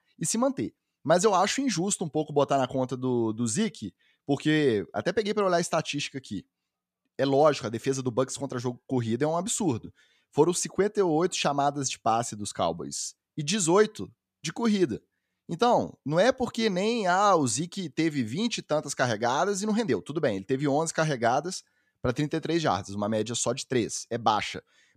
e se manter. Mas eu acho injusto um pouco botar na conta do, do Zik, porque até peguei pra olhar a estatística aqui. É lógico, a defesa do Bucks contra jogo corrido é um absurdo. Foram 58 chamadas de passe dos Cowboys e 18 de corrida. Então, não é porque nem ah, o que teve 20 e tantas carregadas e não rendeu. Tudo bem, ele teve 11 carregadas para 33 jardas, uma média só de 3, é baixa.